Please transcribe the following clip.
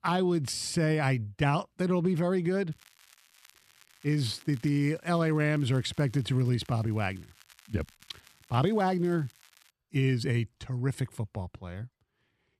I would say I doubt that it'll be very good is that the LA Rams are expected to release Bobby Wagner. Yep bobby wagner is a terrific football player